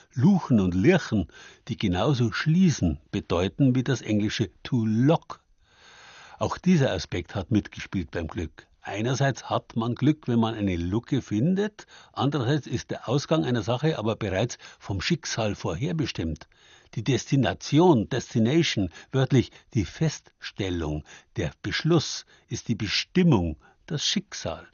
Luchen und Lirchen, die genauso schließen bedeuten wie das englische To Lock. Auch dieser Aspekt hat mitgespielt beim Glück. Einerseits hat man Glück, wenn man eine Luke findet. Andererseits ist der Ausgang einer Sache aber bereits vom Schicksal vorherbestimmt. Die Destination, Destination, wörtlich die Feststellung, der Beschluss ist die Bestimmung, das Schicksal.